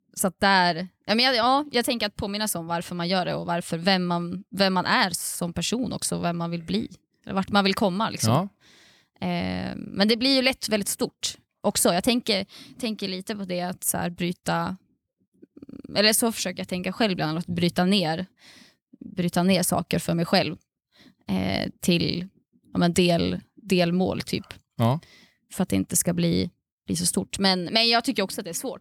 så att där, ja, men ja, jag tänker att påminna sig om varför man gör det och varför, vem man, vem man är som person också och vem man vill bli. Eller vart man vill komma. Liksom. Ja. Eh, men det blir ju lätt väldigt stort också. Jag tänker, tänker lite på det att så här, bryta eller så försöker jag tänka själv ibland, att bryta ner, bryta ner saker för mig själv eh, till ja en delmål del typ. Ja. För att det inte ska bli, bli så stort. Men, men jag tycker också att det är